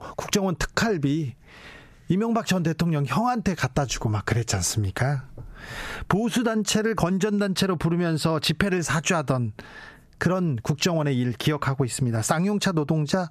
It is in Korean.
국정원 특할비 이명박 전 대통령 형한테 갖다 주고 막 그랬지 않습니까? 보수단체를 건전단체로 부르면서 집회를 사주하던 그런 국정원의 일 기억하고 있습니다. 쌍용차 노동자